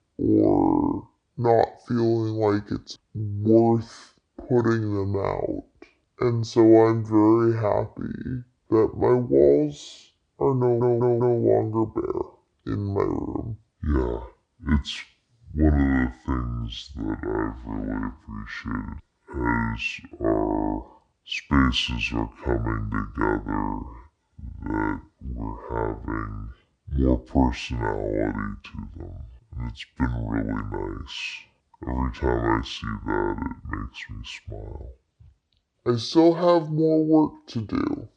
or not feeling like it's worth putting them out and so I'm very happy that my walls are no longer bare in my room yeah it's one of the things that I've really appreciated as our are- Spaces are coming together that we're having more personality to them. And it's been really nice. Every time I see that, it makes me smile. I still have more work to do,